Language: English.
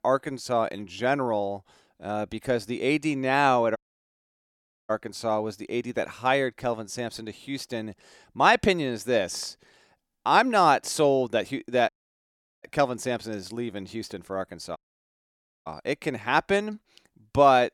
arkansas in general, uh, because the ad now at arkansas was the ad that hired kelvin sampson to houston. my opinion is this. i'm not sold that that kelvin sampson is leaving houston for arkansas. it can happen but